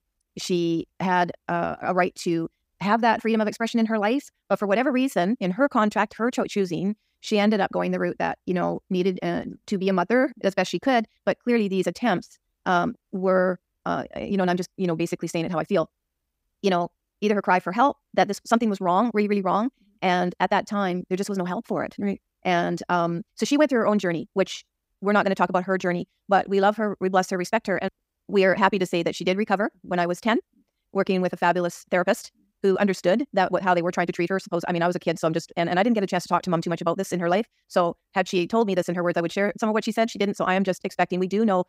she had uh, a right to have that freedom of expression in her life. But for whatever reason, in her contract, her cho- choosing, she ended up going the route that, you know, needed uh, to be a mother as best she could. But clearly, these attempts um, were, uh, you know, and I'm just, you know, basically saying it how I feel, you know, either her cry for help that this something was wrong really really wrong and at that time there just was no help for it right and um, so she went through her own journey which we're not going to talk about her journey but we love her we bless her respect her and we're happy to say that she did recover when i was 10 working with a fabulous therapist who understood that what how they were trying to treat her suppose i mean i was a kid so i'm just and and i didn't get a chance to talk to mom too much about this in her life so had she told me this in her words i would share some of what she said she didn't so i am just expecting we do know